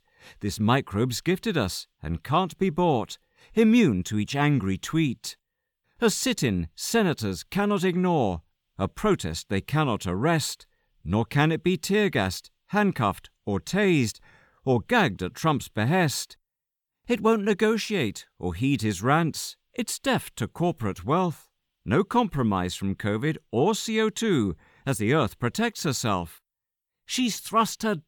This microbe's gifted us and can't be bought, immune to each angry tweet. A sit in, senators cannot ignore. A protest they cannot arrest. Nor can it be tear gassed, handcuffed, or tased, or gagged at Trump's behest. It won't negotiate or heed his rants it's death to corporate wealth no compromise from covid or co2 as the earth protects herself she's thrust her